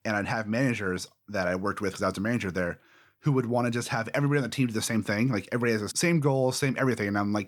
And I'd have managers that I worked with because I was a manager there who would want to just have everybody on the team do the same thing. Like, everybody has the same goal, same everything. And I'm